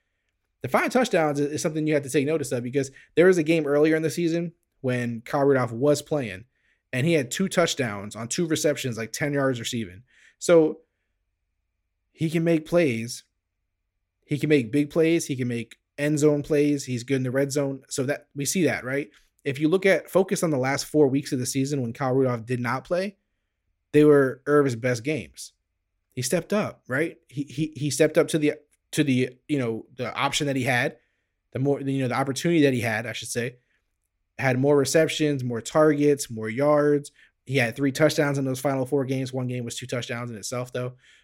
The five touchdowns is something you have to take notice of because there was a game earlier in the season when Kyle Rudolph was playing and he had two touchdowns on two receptions, like 10 yards receiving. So he can make plays. He can make big plays. He can make end zone plays. He's good in the red zone. So that we see that, right? If you look at focus on the last four weeks of the season when Kyle Rudolph did not play, they were Irv's best games. He stepped up, right? he he, he stepped up to the to the you know the option that he had the more you know the opportunity that he had i should say had more receptions more targets more yards he had three touchdowns in those final four games one game was two touchdowns in itself though